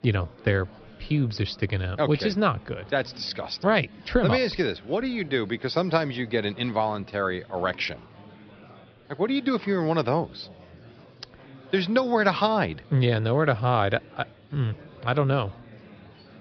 you know they're Pubes are sticking out, okay. which is not good. That's disgusting. Right. True. Let up. me ask you this. What do you do? Because sometimes you get an involuntary erection. Like, what do you do if you're in one of those? There's nowhere to hide. Yeah, nowhere to hide. I, I, I don't know.